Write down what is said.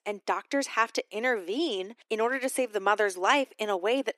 and doctors have to intervene in order to save the mother's life in a way that